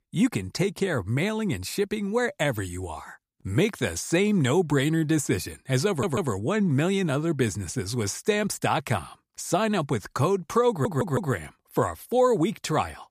you can take care of mailing and shipping wherever you are. Make the same no brainer decision as over 1 million other businesses with Stamps.com. Sign up with Code PROGRAM for a four week trial,